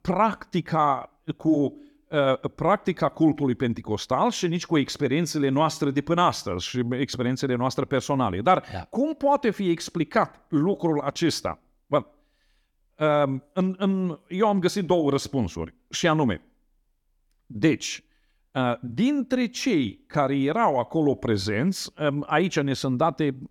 practica cu practica cultului penticostal și nici cu experiențele noastre de până astăzi și experiențele noastre personale. Dar cum poate fi explicat lucrul acesta? Eu am găsit două răspunsuri și anume deci Dintre cei care erau acolo prezenți, aici ne sunt date